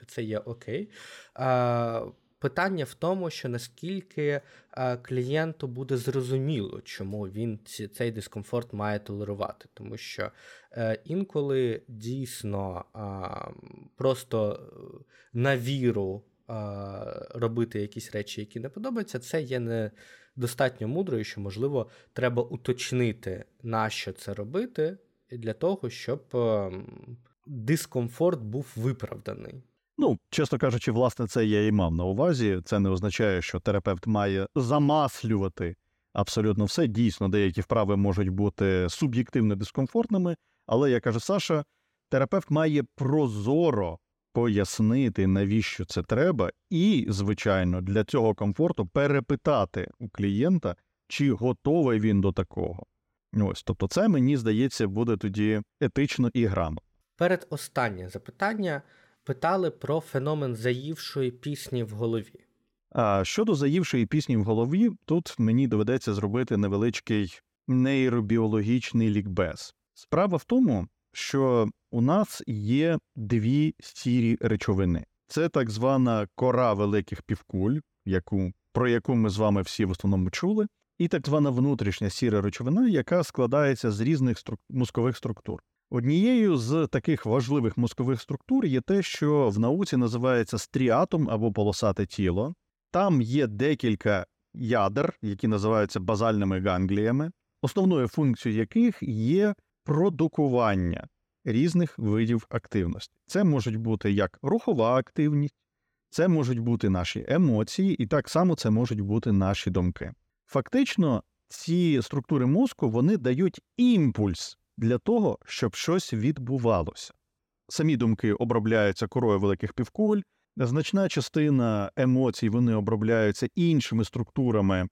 і це є окей. Питання в тому, що наскільки клієнту буде зрозуміло, чому він цей дискомфорт має толерувати, тому що інколи дійсно просто на віру. Робити якісь речі, які не подобаються, це є не достатньо мудрою, що, можливо, треба уточнити, на що це робити, для того, щоб дискомфорт був виправданий. Ну, чесно кажучи, власне, це я і мав на увазі. Це не означає, що терапевт має замаслювати абсолютно все. Дійсно, деякі вправи можуть бути суб'єктивно дискомфортними. Але я каже, Саша: терапевт має прозоро. Пояснити навіщо це треба, і, звичайно, для цього комфорту перепитати у клієнта, чи готовий він до такого. Ось, тобто, це мені здається буде тоді етично і грамотно. Перед останнім запитання питали про феномен заївшої пісні в голові. А щодо заївшої пісні в голові, тут мені доведеться зробити невеличкий нейробіологічний лікбез. Справа в тому, що. У нас є дві сірі речовини. Це так звана кора великих півкуль, яку, про яку ми з вами всі в основному чули, і так звана внутрішня сіра речовина, яка складається з різних струк... мозкових структур. Однією з таких важливих мозкових структур є те, що в науці називається стріатом або полосате тіло. Там є декілька ядер, які називаються базальними гангліями, основною функцією яких є продукування. Різних видів активності. Це можуть бути як рухова активність, це можуть бути наші емоції, і так само це можуть бути наші думки. Фактично, ці структури мозку вони дають імпульс для того, щоб щось відбувалося. Самі думки обробляються корою великих півкуль, значна частина емоцій вони обробляються іншими структурами